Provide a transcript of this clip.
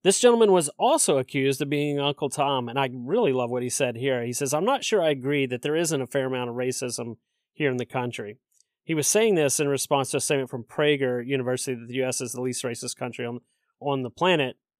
This gentleman was also accused of being Uncle Tom, and I really love what he said here. He says, I'm not sure I agree that there isn't a fair amount of racism here in the country. He was saying this in response to a statement from Prager University that the U.S. is the least racist country on, on the planet